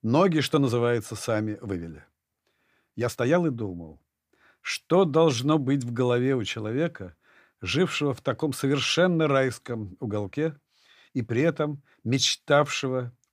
Ноги, что называется, сами вывели. Я стоял и думал, что должно быть в голове у человека, жившего в таком совершенно райском уголке и при этом мечтавшего